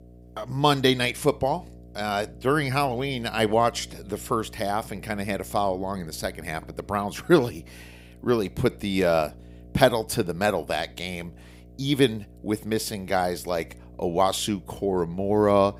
monday night football uh, during halloween i watched the first half and kind of had to follow along in the second half but the browns really really put the uh, pedal to the metal that game even with missing guys like owasu koromora uh,